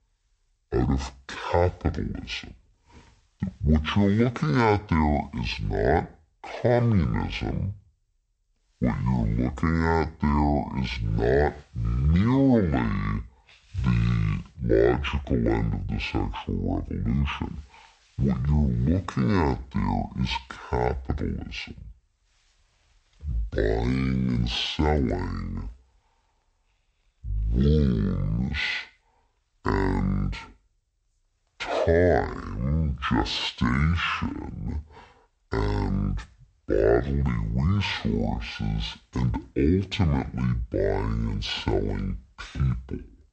out of capitalism what you're looking at there is not communism what you're looking at there is not merely the logical end of the sexual revolution. What you're looking at there is capitalism, buying and selling wombs and time, gestation, and bodily resources, and ultimately buying and selling people.